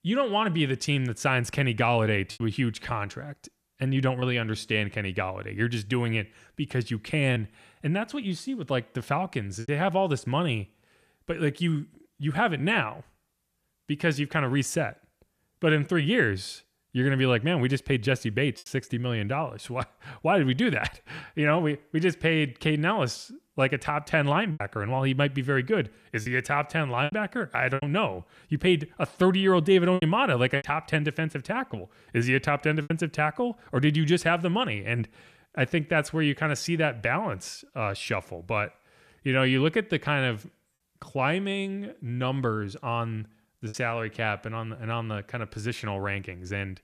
you don't want to be the team that signs Kenny Galladay to a huge contract. And you don't really understand Kenny Galladay. You're just doing it because you can, and that's what you see with like the Falcons. Is they have all this money, but like you, you have it now because you've kind of reset. But in three years, you're gonna be like, man, we just paid Jesse Bates sixty million dollars. Why? Why did we do that? You know, we we just paid Caden Ellis like a top 10 linebacker and while he might be very good is he a top 10 linebacker i don't know you paid a 30 year old david onyamata like a top 10 defensive tackle is he a top 10 defensive tackle or did you just have the money and i think that's where you kind of see that balance uh, shuffle but you know you look at the kind of climbing numbers on the salary cap and on the, and on the kind of positional rankings and